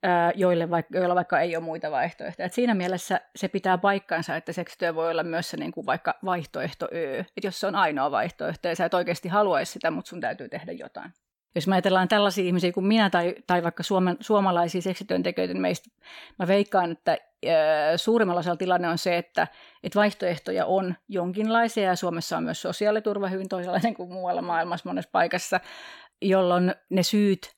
Joille vaikka, joilla vaikka ei ole muita vaihtoehtoja. Et siinä mielessä se pitää paikkansa, että seksityö voi olla myös se niin kuin vaikka vaihtoehto että Jos se on ainoa vaihtoehto ja sä et oikeasti haluaisi sitä, mutta sun täytyy tehdä jotain. Jos me ajatellaan tällaisia ihmisiä kuin minä tai, tai vaikka suomalaisia seksityöntekijöitä, niin meistä, mä veikkaan, että suurimmalla osalla tilanne on se, että, että vaihtoehtoja on jonkinlaisia ja Suomessa on myös sosiaaliturva hyvin toisenlaisen niin kuin muualla maailmassa monessa paikassa, jolloin ne syyt